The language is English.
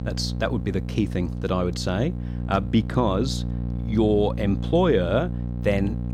That's that would be the key thing that I would say, uh, because your employer then